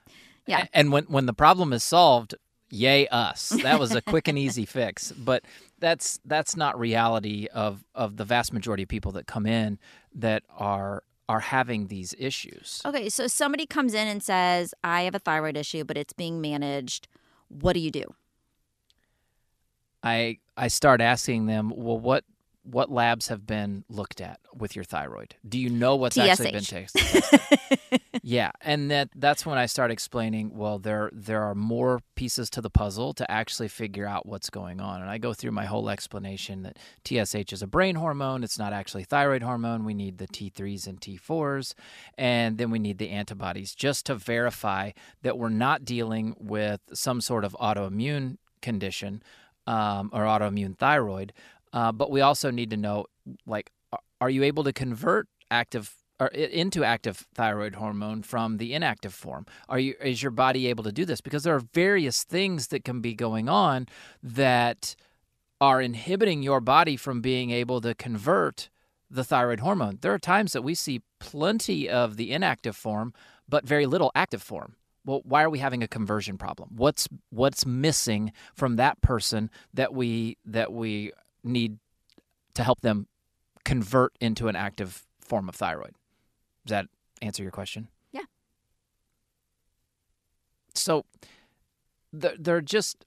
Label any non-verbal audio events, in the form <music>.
yeah." And when when the problem is solved yay us that was a quick <laughs> and easy fix but that's that's not reality of of the vast majority of people that come in that are are having these issues okay so somebody comes in and says i have a thyroid issue but it's being managed what do you do i i start asking them well what what labs have been looked at with your thyroid? Do you know what's TSH. actually been tested? <laughs> yeah, and that—that's when I start explaining. Well, there there are more pieces to the puzzle to actually figure out what's going on. And I go through my whole explanation that TSH is a brain hormone; it's not actually thyroid hormone. We need the T3s and T4s, and then we need the antibodies just to verify that we're not dealing with some sort of autoimmune condition um, or autoimmune thyroid. Uh, but we also need to know, like, are you able to convert active or into active thyroid hormone from the inactive form? Are you is your body able to do this? Because there are various things that can be going on that are inhibiting your body from being able to convert the thyroid hormone. There are times that we see plenty of the inactive form, but very little active form. Well, why are we having a conversion problem? What's what's missing from that person that we that we need to help them convert into an active form of thyroid. Does that answer your question? Yeah. So they are just